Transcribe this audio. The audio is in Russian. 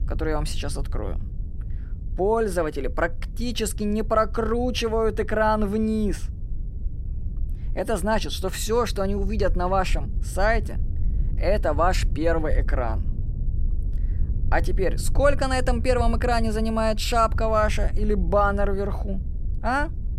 которую я вам сейчас открою. Пользователи практически не прокручивают экран вниз. Это значит, что все, что они увидят на вашем сайте, это ваш первый экран. А теперь, сколько на этом первом экране занимает шапка ваша или баннер вверху? А?